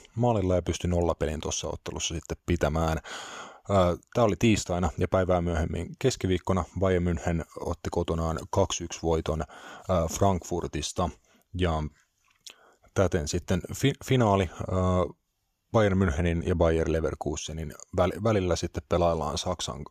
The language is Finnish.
Maalilla ja pystyi nollapelin tuossa ottelussa sitten pitämään. Tämä oli tiistaina, ja päivää myöhemmin keskiviikkona Bayern München otti kotonaan 2-1 voiton Frankfurtista, ja täten sitten fi- finaali Bayern Münchenin ja Bayer Leverkusenin välillä sitten pelaillaan Saksan,